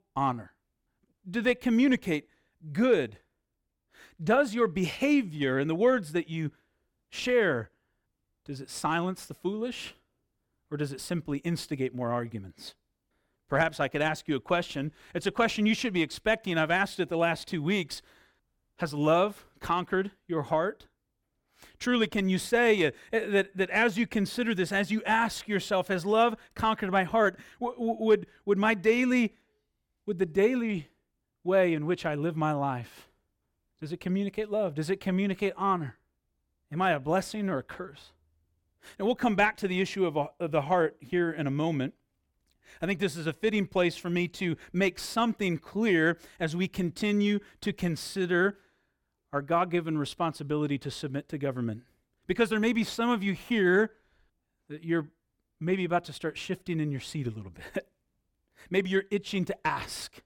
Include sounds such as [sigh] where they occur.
honor? Do they communicate good? Does your behavior and the words that you Share. Does it silence the foolish? Or does it simply instigate more arguments? Perhaps I could ask you a question. It's a question you should be expecting. I've asked it the last two weeks. Has love conquered your heart? Truly, can you say that, that as you consider this, as you ask yourself, has love conquered my heart? Would, would, my daily, would the daily way in which I live my life, does it communicate love? Does it communicate honor? Am I a blessing or a curse? And we'll come back to the issue of, a, of the heart here in a moment. I think this is a fitting place for me to make something clear as we continue to consider our God given responsibility to submit to government. Because there may be some of you here that you're maybe about to start shifting in your seat a little bit. [laughs] maybe you're itching to ask,